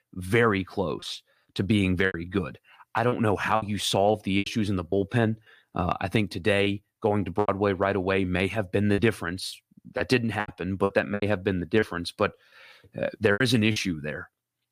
very close to being very good i don't know how you solve the issues in the bullpen uh, i think today going to broadway right away may have been the difference that didn't happen but that may have been the difference but uh, there is an issue there